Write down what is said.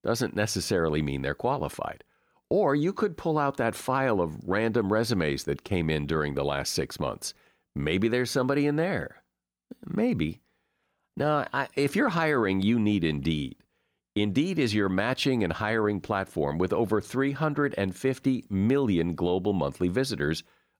doesn't necessarily mean they're qualified. Or you could pull out that file of random resumes that came in during the last six months. Maybe there's somebody in there. Maybe. Now, I, if you're hiring, you need Indeed. Indeed is your matching and hiring platform with over 350 million global monthly visitors.